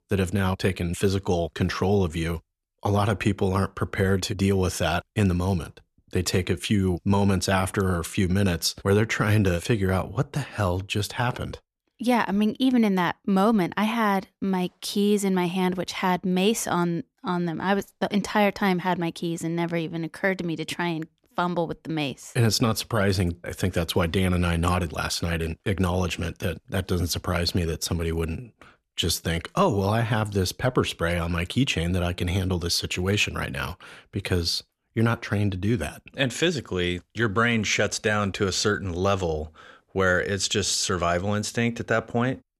that have now taken physical control of you a lot of people aren't prepared to deal with that in the moment they take a few moments after or a few minutes where they're trying to figure out what the hell just happened yeah i mean even in that moment i had my keys in my hand which had mace on on them i was the entire time had my keys and never even occurred to me to try and Fumble with the mace. And it's not surprising. I think that's why Dan and I nodded last night in acknowledgement that that doesn't surprise me that somebody wouldn't just think, oh, well, I have this pepper spray on my keychain that I can handle this situation right now because you're not trained to do that. And physically, your brain shuts down to a certain level where it's just survival instinct at that point.